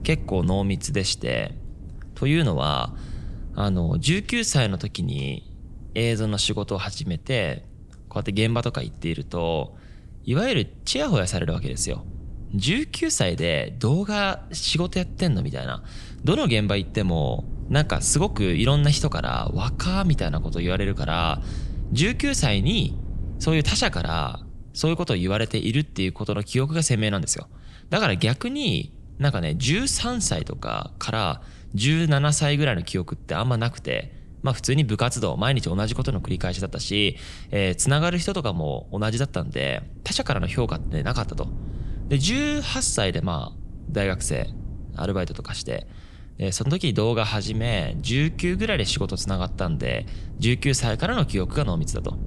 結構濃密でしてというのはあの19歳の時に映像の仕事を始めてこうやって現場とか行っているといわゆるチヤホヤされるわけですよ19歳で動画仕事やってんのみたいなどの現場行ってもなんかすごくいろんな人から若みたいなこと言われるから19歳にそういう他者からそういうことを言われているっていうことの記憶が鮮明なんですよ。だから逆に、なんかね、13歳とかから17歳ぐらいの記憶ってあんまなくて、まあ普通に部活動、毎日同じことの繰り返しだったし、え、つながる人とかも同じだったんで、他者からの評価ってなかったと。で、18歳でまあ、大学生、アルバイトとかして、その時に動画始め、19ぐらいで仕事つながったんで、19歳からの記憶が濃密だと。